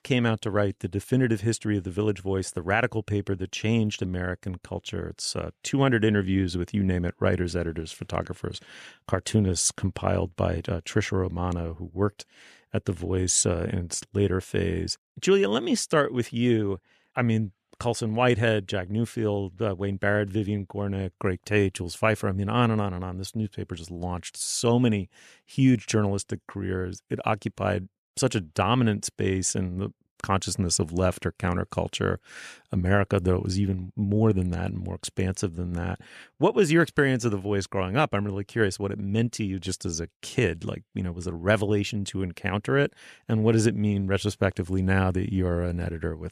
came out to write the definitive history of the village voice the radical paper that changed american culture it's uh, 200 interviews with you name it writers editors photographers cartoonists compiled by uh, trisha romano who worked at the voice uh, in its later phase julia let me start with you i mean Colson Whitehead, Jack Newfield, uh, Wayne Barrett, Vivian Gornick, Greg Tate, Jules Pfeiffer. I mean, on and on and on. This newspaper just launched so many huge journalistic careers. It occupied such a dominant space in the Consciousness of left or counterculture America, though it was even more than that and more expansive than that. What was your experience of The Voice growing up? I'm really curious what it meant to you just as a kid. Like, you know, was it a revelation to encounter it? And what does it mean retrospectively now that you're an editor